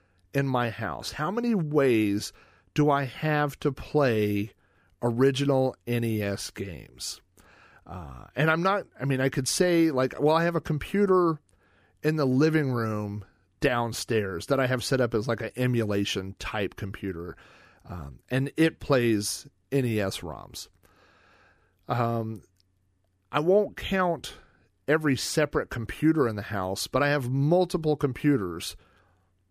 in my house, how many ways do I have to play original NES games? Uh, and I'm not, I mean, I could say like, well, I have a computer in the living room downstairs that I have set up as like an emulation type computer. Um, and it plays NES ROMs. Um... I won't count every separate computer in the house, but I have multiple computers